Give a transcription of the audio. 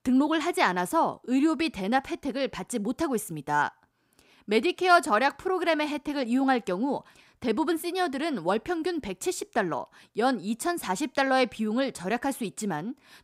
등록을 하지 않아서 의료비 대납 혜택을 받지 못하고 있습니다. 메디케어 절약 프로그램의 혜택을 이용할 경우 대부분 시니어들은 월 평균 170달러, 연 2,040달러의 비용을 절약할 수 있지만